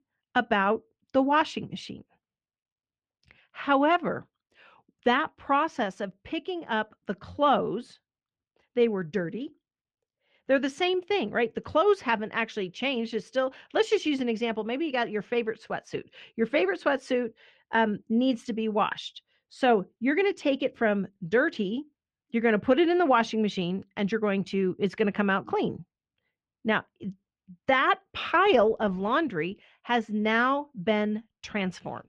about the washing machine. However, that process of picking up the clothes, they were dirty. They're the same thing, right? The clothes haven't actually changed. It's still, let's just use an example. Maybe you got your favorite sweatsuit. Your favorite sweatsuit um, needs to be washed. So you're going to take it from dirty, you're going to put it in the washing machine, and you're going to, it's going to come out clean. Now, that pile of laundry has now been